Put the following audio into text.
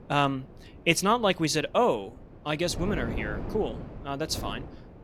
um, it's not like we said oh i guess women are here cool uh, that's fine